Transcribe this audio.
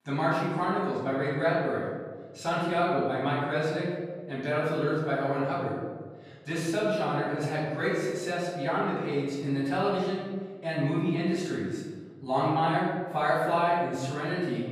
The Martian Chronicles by Ray Bradbury, Santiago by Mike Resnick, and Battlefield Earth by Elwynn Hubbard. This subgenre has had great success beyond the page in the television and movie industries. Longmire, Firefly, and Serenity.